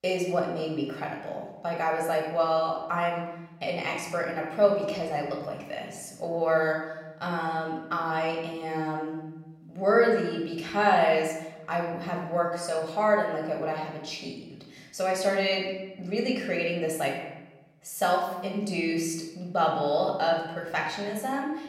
is what made me credible like i was like well i'm An expert and a pro because I look like this, or um, I am worthy because I have worked so hard and look at what I have achieved. So I started really creating this like self induced bubble of perfectionism